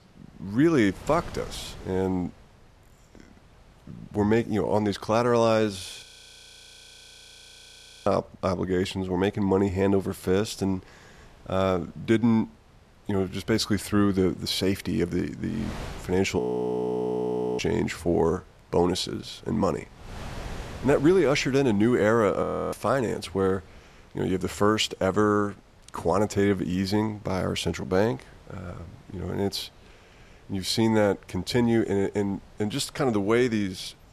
really fucked us, and we're making you know on these collateralized op- obligations, we're making money hand over fist, and uh, didn't you know just basically through the the safety of the the. Financial exchange for bonuses and money, and that really ushered in a new era of finance where, you know, you have the first ever quantitative easing by our central bank. Um, you know, and it's and you've seen that continue. And just kind of the way